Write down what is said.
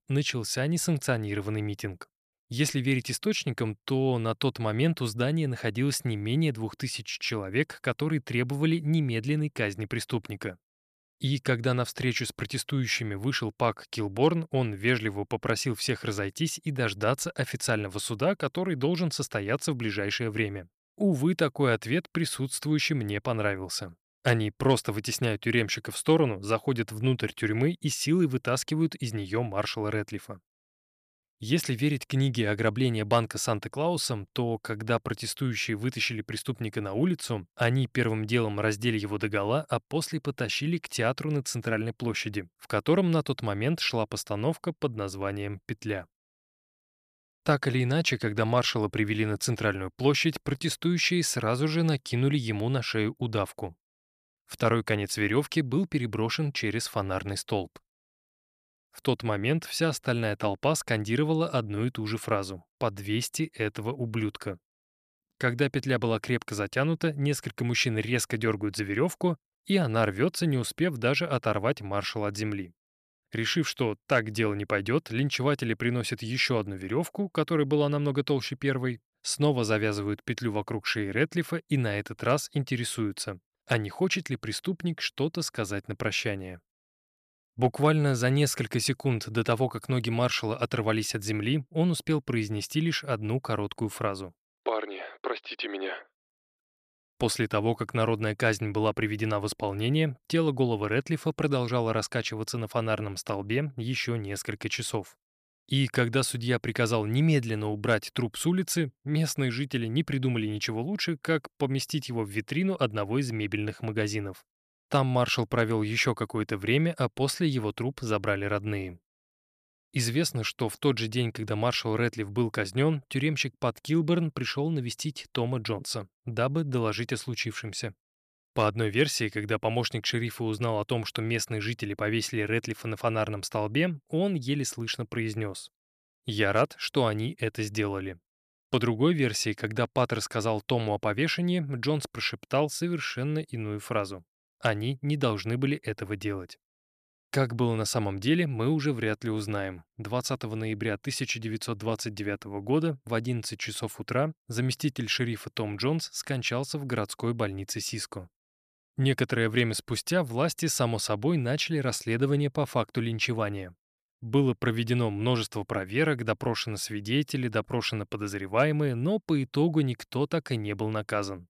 начался несанкционированный митинг. Если верить источникам, то на тот момент у здания находилось не менее 2000 человек, которые требовали немедленной казни преступника. И когда на встречу с протестующими вышел Пак Килборн, он вежливо попросил всех разойтись и дождаться официального суда, который должен состояться в ближайшее время. Увы, такой ответ присутствующим не понравился. Они просто вытесняют тюремщика в сторону, заходят внутрь тюрьмы и силой вытаскивают из нее маршала Ретлифа. Если верить книге ограбления банка Санта-Клаусом, то когда протестующие вытащили преступника на улицу, они первым делом раздели его догола, а после потащили к театру на центральной площади, в котором на тот момент шла постановка под названием Петля. Так или иначе, когда маршала привели на центральную площадь, протестующие сразу же накинули ему на шею удавку. Второй конец веревки был переброшен через фонарный столб. В тот момент вся остальная толпа скандировала одну и ту же фразу: Подвести этого ублюдка. Когда петля была крепко затянута, несколько мужчин резко дергают за веревку, и она рвется, не успев даже оторвать маршала от земли. Решив, что так дело не пойдет, линчеватели приносят еще одну веревку, которая была намного толще первой, снова завязывают петлю вокруг шеи Рэтлифа и на этот раз интересуются: А не хочет ли преступник что-то сказать на прощание? Буквально за несколько секунд до того, как ноги маршала оторвались от земли, он успел произнести лишь одну короткую фразу: Парни, простите меня. После того, как народная казнь была приведена в исполнение, тело головы Рэтлифа продолжало раскачиваться на фонарном столбе еще несколько часов. И когда судья приказал немедленно убрать труп с улицы, местные жители не придумали ничего лучше, как поместить его в витрину одного из мебельных магазинов. Там маршал провел еще какое-то время, а после его труп забрали родные. Известно, что в тот же день, когда маршал Рэтлиф был казнен, тюремщик Пат Килберн пришел навестить Тома Джонса, дабы доложить о случившемся. По одной версии, когда помощник шерифа узнал о том, что местные жители повесили Рэтлифа на фонарном столбе, он еле слышно произнес «Я рад, что они это сделали». По другой версии, когда Пат рассказал Тому о повешении, Джонс прошептал совершенно иную фразу они не должны были этого делать. Как было на самом деле, мы уже вряд ли узнаем. 20 ноября 1929 года в 11 часов утра заместитель шерифа Том Джонс скончался в городской больнице Сиско. Некоторое время спустя власти, само собой, начали расследование по факту линчевания. Было проведено множество проверок, допрошены свидетели, допрошены подозреваемые, но по итогу никто так и не был наказан.